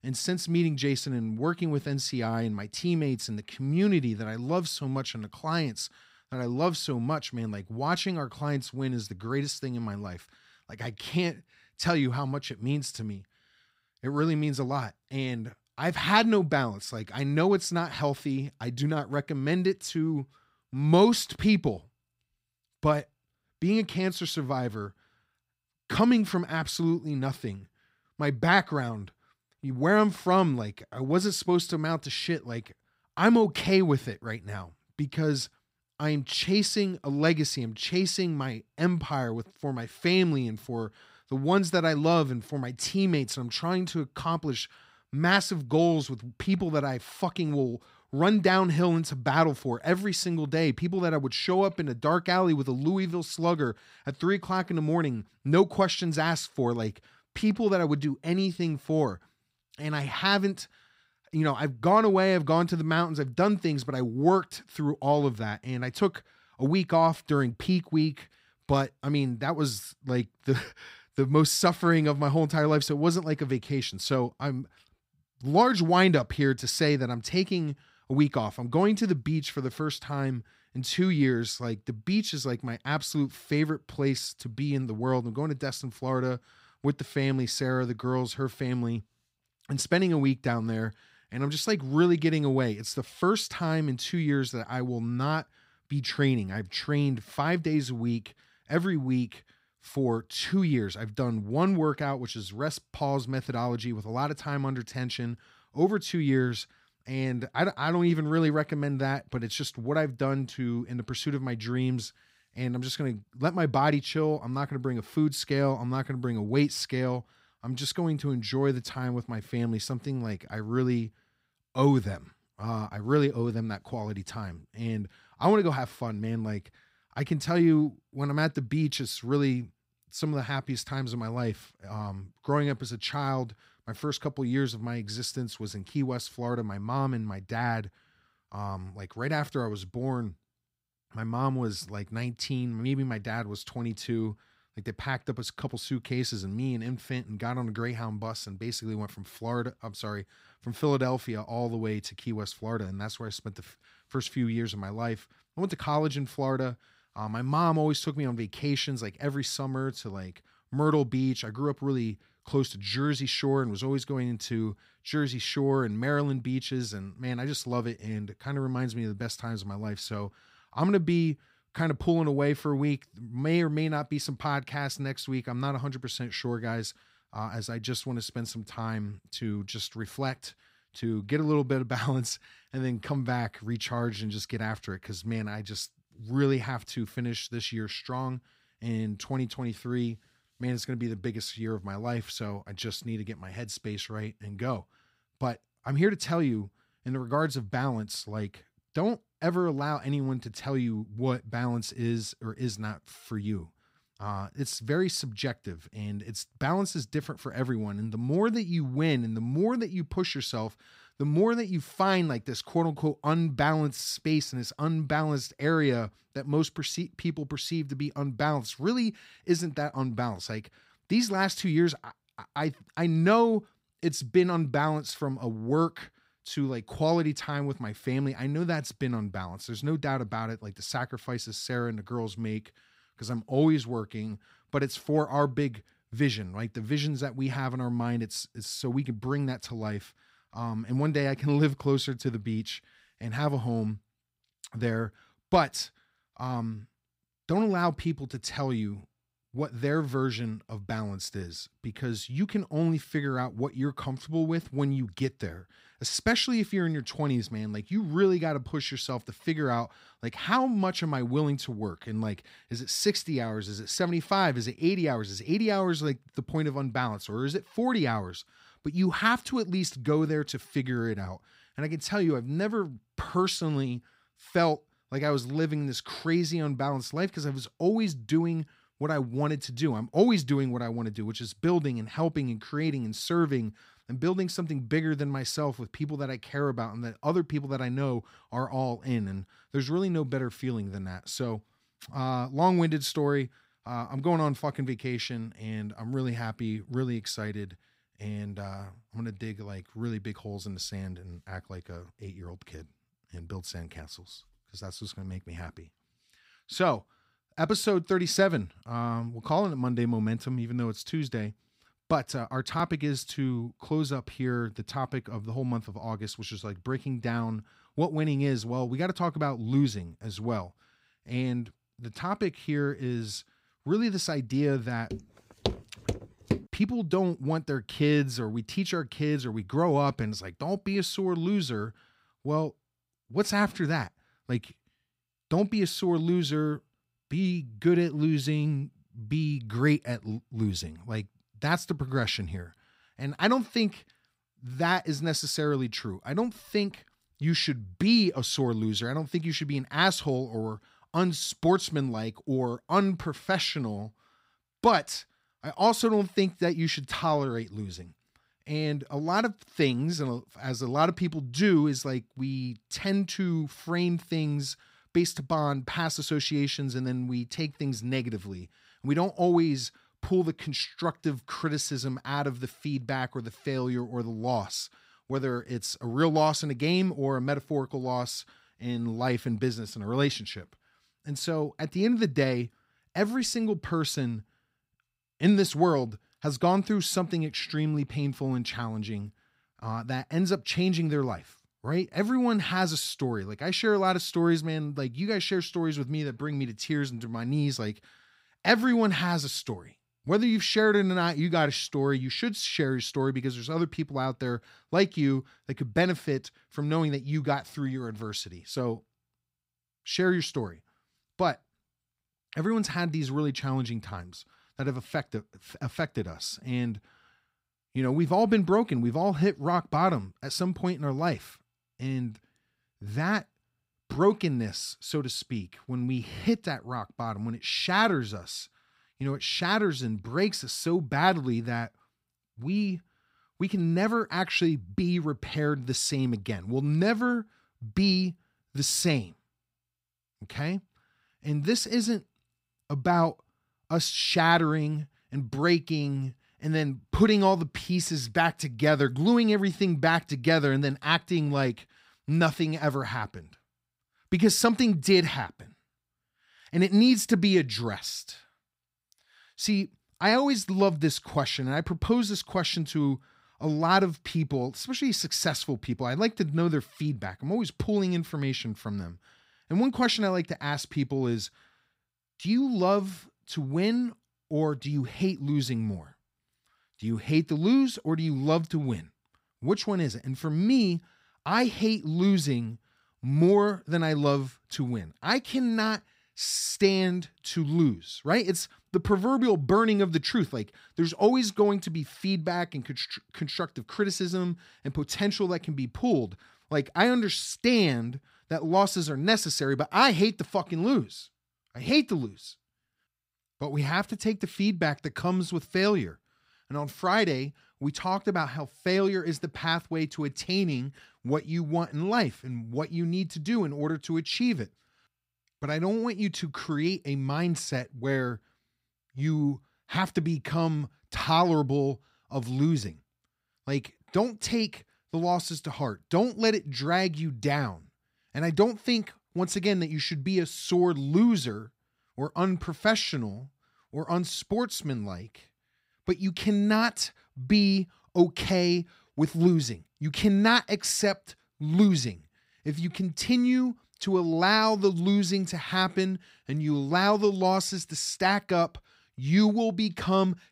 And since meeting Jason and working with NCI and my teammates and the community that I love so much and the clients that I love so much, man, like watching our clients win is the greatest thing in my life. Like, I can't tell you how much it means to me. It really means a lot. And I've had no balance. Like, I know it's not healthy. I do not recommend it to most people. But being a cancer survivor, coming from absolutely nothing, my background, where I'm from like I wasn't supposed to amount to shit like I'm okay with it right now because I'm chasing a legacy I'm chasing my empire with for my family and for the ones that I love and for my teammates and I'm trying to accomplish massive goals with people that I fucking will run downhill into battle for every single day people that I would show up in a dark alley with a Louisville slugger at three o'clock in the morning no questions asked for like people that I would do anything for and i haven't you know i've gone away i've gone to the mountains i've done things but i worked through all of that and i took a week off during peak week but i mean that was like the the most suffering of my whole entire life so it wasn't like a vacation so i'm large wind up here to say that i'm taking a week off i'm going to the beach for the first time in 2 years like the beach is like my absolute favorite place to be in the world i'm going to Destin Florida with the family sarah the girls her family And spending a week down there, and I'm just like really getting away. It's the first time in two years that I will not be training. I've trained five days a week every week for two years. I've done one workout, which is rest pause methodology, with a lot of time under tension over two years, and I don't even really recommend that. But it's just what I've done to in the pursuit of my dreams. And I'm just gonna let my body chill. I'm not gonna bring a food scale. I'm not gonna bring a weight scale. I'm just going to enjoy the time with my family, something like I really owe them. Uh, I really owe them that quality time. And I wanna go have fun, man. Like, I can tell you when I'm at the beach, it's really some of the happiest times of my life. Um, growing up as a child, my first couple years of my existence was in Key West, Florida. My mom and my dad, um, like, right after I was born, my mom was like 19, maybe my dad was 22. Like they packed up a couple suitcases and me and infant and got on a Greyhound bus and basically went from Florida I'm sorry from Philadelphia all the way to Key West Florida and that's where I spent the f- first few years of my life I went to college in Florida uh, my mom always took me on vacations like every summer to like Myrtle Beach I grew up really close to Jersey Shore and was always going into Jersey Shore and Maryland beaches and man I just love it and it kind of reminds me of the best times of my life so I'm gonna be... Kind of pulling away for a week. May or may not be some podcast next week. I'm not 100% sure, guys, uh, as I just want to spend some time to just reflect, to get a little bit of balance, and then come back, recharge, and just get after it. Because, man, I just really have to finish this year strong in 2023. Man, it's going to be the biggest year of my life. So I just need to get my headspace right and go. But I'm here to tell you, in the regards of balance, like, don't Ever allow anyone to tell you what balance is or is not for you? Uh, it's very subjective, and it's balance is different for everyone. And the more that you win, and the more that you push yourself, the more that you find like this "quote unquote" unbalanced space and this unbalanced area that most perce- people perceive to be unbalanced really isn't that unbalanced. Like these last two years, I I, I know it's been unbalanced from a work. To like quality time with my family. I know that's been unbalanced. There's no doubt about it. Like the sacrifices Sarah and the girls make, because I'm always working, but it's for our big vision, right? The visions that we have in our mind, it's, it's so we can bring that to life. Um, and one day I can live closer to the beach and have a home there. But um, don't allow people to tell you what their version of balanced is because you can only figure out what you're comfortable with when you get there especially if you're in your 20s man like you really got to push yourself to figure out like how much am I willing to work and like is it 60 hours is it 75 is it 80 hours is 80 hours like the point of unbalance or is it 40 hours but you have to at least go there to figure it out and i can tell you i've never personally felt like i was living this crazy unbalanced life cuz i was always doing what I wanted to do, I'm always doing what I want to do, which is building and helping and creating and serving and building something bigger than myself with people that I care about and that other people that I know are all in. And there's really no better feeling than that. So, uh, long-winded story. Uh, I'm going on fucking vacation, and I'm really happy, really excited, and uh, I'm gonna dig like really big holes in the sand and act like a eight-year-old kid and build sand castles because that's what's gonna make me happy. So episode 37 um, we'll call it monday momentum even though it's tuesday but uh, our topic is to close up here the topic of the whole month of august which is like breaking down what winning is well we got to talk about losing as well and the topic here is really this idea that people don't want their kids or we teach our kids or we grow up and it's like don't be a sore loser well what's after that like don't be a sore loser be good at losing, be great at l- losing. Like that's the progression here. And I don't think that is necessarily true. I don't think you should be a sore loser. I don't think you should be an asshole or unsportsmanlike or unprofessional, but I also don't think that you should tolerate losing. And a lot of things and as a lot of people do is like we tend to frame things to bond past associations and then we take things negatively. we don't always pull the constructive criticism out of the feedback or the failure or the loss, whether it's a real loss in a game or a metaphorical loss in life and business and a relationship. And so at the end of the day, every single person in this world has gone through something extremely painful and challenging uh, that ends up changing their life. Right, everyone has a story. Like I share a lot of stories, man. Like you guys share stories with me that bring me to tears and to my knees. Like everyone has a story, whether you've shared it or not. You got a story. You should share your story because there's other people out there like you that could benefit from knowing that you got through your adversity. So, share your story. But everyone's had these really challenging times that have affected affected us, and you know we've all been broken. We've all hit rock bottom at some point in our life and that brokenness so to speak when we hit that rock bottom when it shatters us you know it shatters and breaks us so badly that we we can never actually be repaired the same again we'll never be the same okay and this isn't about us shattering and breaking and then putting all the pieces back together gluing everything back together and then acting like nothing ever happened because something did happen and it needs to be addressed see i always love this question and i propose this question to a lot of people especially successful people i like to know their feedback i'm always pulling information from them and one question i like to ask people is do you love to win or do you hate losing more do you hate to lose or do you love to win? Which one is it? And for me, I hate losing more than I love to win. I cannot stand to lose, right? It's the proverbial burning of the truth. Like, there's always going to be feedback and const- constructive criticism and potential that can be pulled. Like, I understand that losses are necessary, but I hate to fucking lose. I hate to lose. But we have to take the feedback that comes with failure. And on Friday we talked about how failure is the pathway to attaining what you want in life and what you need to do in order to achieve it. But I don't want you to create a mindset where you have to become tolerable of losing. Like don't take the losses to heart. Don't let it drag you down. And I don't think once again that you should be a sore loser or unprofessional or unsportsmanlike. But you cannot be okay with losing. You cannot accept losing. If you continue to allow the losing to happen and you allow the losses to stack up, you will become